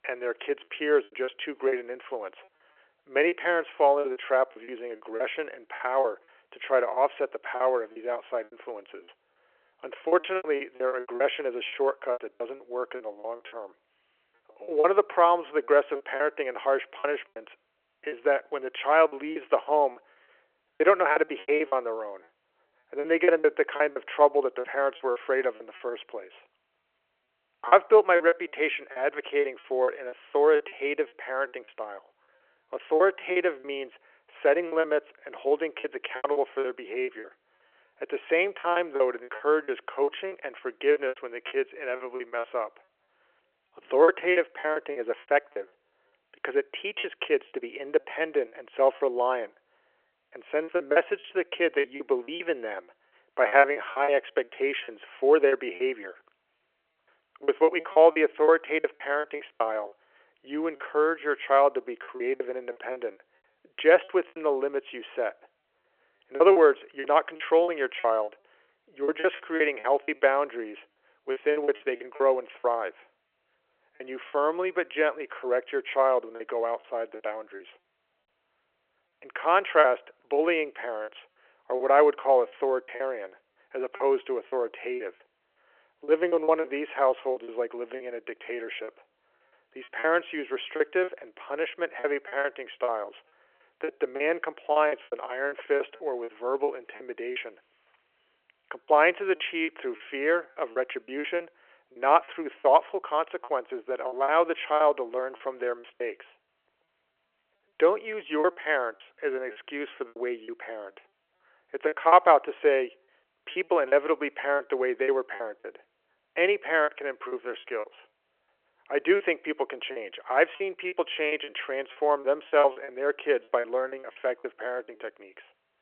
and their kids' peers are just too great an influence. Many parents fall into the trap of using aggression and power to try to offset the power of these outside influences. Unfortunately, their aggression is a shortcut that doesn't work in the long term. One of the problems with aggressive parenting and harsh punishments is that when the child leaves the home, they don't know how to behave on their own. And then they get into the kind of trouble that the parents were afraid of in the first place. I've built my reputation advocating for an authoritative parenting style. Authoritative means setting limits and holding kids accountable for their behavior. At the same time, though, it encourages coaching and forgiveness when the kids inevitably mess up. Authoritative parenting is effective because it teaches kids to be independent and self reliant and sends the message to the kid that you believe in them by having high expectations for their behavior. With what we call the authoritative parenting style, you encourage your child to be creative and independent just within the limits you set. In other words, you're not controlling your child, you're just creating healthy boundaries within which they can grow and thrive. And you firmly but gently correct your child when they go outside the boundaries. In contrast, bullying parents are what I would call authoritarian as opposed to authoritative. Living in one of these households is like living in a dictatorship. These parents use restrictive and punishment heavy parenting styles that demand compliance with an iron fist or with verbal intimidation. Compliance is achieved through fear of retribution, not through thoughtful consequences that allow the child to learn from their mistakes. Don't use your parents as an excuse for the way you parent. It's a cop out to say people inevitably parent the way they were parented. Any parent can improve their skills. I do think people can change. I've seen people change and transform themselves and their kids by learning effective parenting techniques.